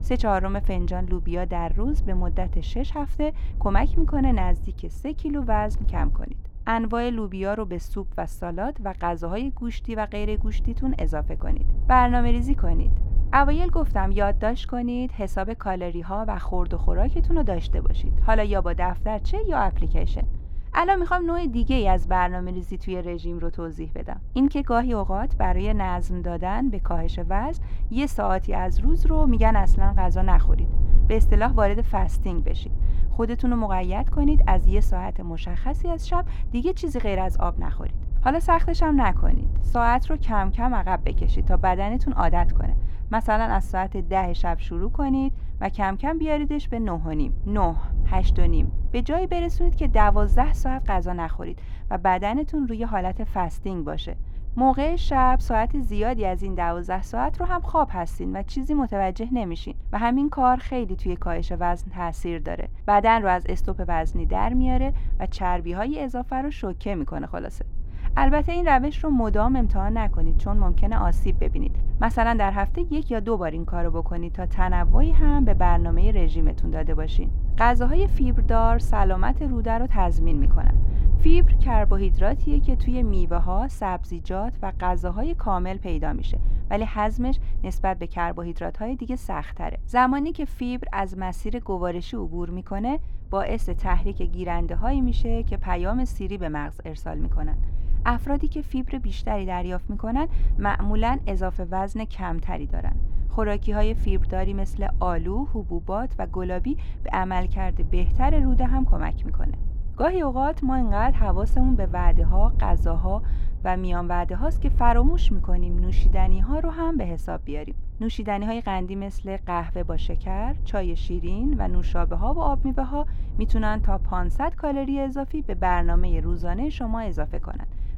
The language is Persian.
سه چهارم فنجان لوبیا در روز به مدت 6 هفته کمک میکنه نزدیک 3 کیلو وزن کم کنید. انواع لوبیا رو به سوپ و سالاد و غذاهای گوشتی و غیر گوشتیتون اضافه کنید. برنامه ریزی کنید. اوایل گفتم یادداشت کنید حساب کالری ها و خورد و خوراکتون رو داشته باشید. حالا یا با دفتر چه یا اپلیکیشن. الان میخوام نوع دیگه ای از برنامه ریزی توی رژیم رو توضیح بدم. اینکه گاهی اوقات برای نظم دادن به کاهش وزن یه ساعتی از روز رو میگن اصلا غذا نخورید. به اصطلاح وارد فستینگ بشید خودتون رو مقید کنید از یه ساعت مشخصی از شب دیگه چیزی غیر از آب نخورید حالا سختش هم نکنید ساعت رو کم کم عقب بکشید تا بدنتون عادت کنه مثلا از ساعت ده شب شروع کنید و کم کم بیاریدش به نه و نیم نه هشت و نیم به جایی برسونید که دوازده ساعت غذا نخورید و بدنتون روی حالت فستینگ باشه موقع شب ساعت زیادی از این 12 ساعت رو هم خواب هستین و چیزی متوجه نمیشین و همین کار خیلی توی کاهش وزن تاثیر داره بدن رو از استوپ وزنی در میاره و چربی های اضافه رو شوکه میکنه خلاصه البته این روش رو مدام امتحان نکنید چون ممکنه آسیب ببینید مثلا در هفته یک یا دو بار این کار رو بکنید تا تنوعی هم به برنامه رژیمتون داده باشین غذاهای فیبردار سلامت روده رو تضمین میکنن. فیبر کربوهیدراتیه که توی میوه ها، سبزیجات و غذاهای کامل پیدا میشه ولی هضمش نسبت به کربوهیدرات های دیگه سخت تره. زمانی که فیبر از مسیر گوارشی عبور میکنه، باعث تحریک گیرنده هایی میشه که پیام سیری به مغز ارسال میکنن. افرادی که فیبر بیشتری دریافت میکنن، معمولا اضافه وزن کمتری دارن. خوراکی های فیبرداری مثل آلو، حبوبات و گلابی به عمل کرده بهتر روده هم کمک میکنه. گاهی اوقات ما اینقدر حواسمون به وعده ها، غذا و میان وعده هاست که فراموش میکنیم نوشیدنی ها رو هم به حساب بیاریم. نوشیدنی های قندی مثل قهوه با شکر، چای شیرین و نوشابه ها و آب میوه ها میتونن تا 500 کالری اضافی به برنامه روزانه شما اضافه کنند